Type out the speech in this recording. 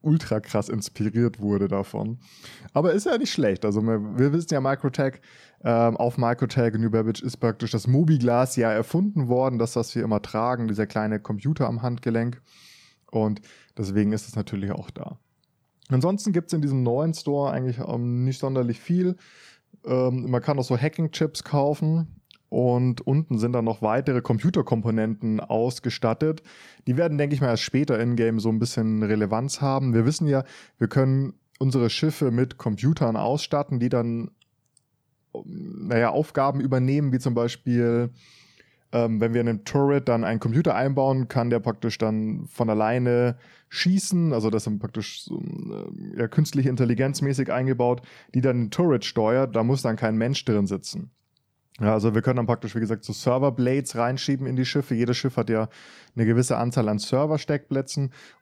ultra krass inspiriert wurde davon. Aber ist ja nicht schlecht. Also wir, wir wissen ja, Microtech, äh, auf Microtech New Babbage ist praktisch das Mobiglas glas ja erfunden worden, das, was wir immer tragen, dieser kleine Computer am Handgelenk. Und deswegen ist es natürlich auch da. Ansonsten gibt es in diesem neuen Store eigentlich ähm, nicht sonderlich viel. Ähm, man kann auch so Hacking-Chips kaufen. Und unten sind dann noch weitere Computerkomponenten ausgestattet. Die werden, denke ich mal, erst später in-game so ein bisschen Relevanz haben. Wir wissen ja, wir können unsere Schiffe mit Computern ausstatten, die dann naja, Aufgaben übernehmen. Wie zum Beispiel, ähm, wenn wir in einem Turret dann einen Computer einbauen, kann der praktisch dann von alleine schießen. Also das ist praktisch so künstlich-intelligenzmäßig eingebaut, die dann den Turret steuert. Da muss dann kein Mensch drin sitzen. Ja, also wir können dann praktisch wie gesagt zu so Serverblades reinschieben in die Schiffe. Jedes Schiff hat ja eine gewisse Anzahl an Serversteckplätzen